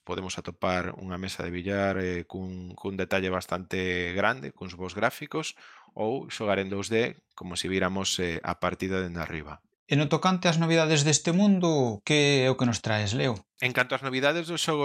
podemos atopar unha mesa de billar eh, cun, cun detalle bastante grande, cuns bons gráficos, ou xogar en 2D como se si viramos eh, a partida de arriba. E no tocante as novidades deste mundo, que é o que nos traes, Leo? En canto as novidades dos